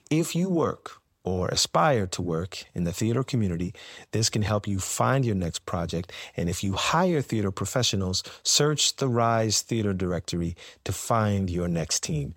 If you work or aspire to work in the theater community, this can help you find your next project. And if you hire theater professionals, search the Rise Theater directory to find your next team.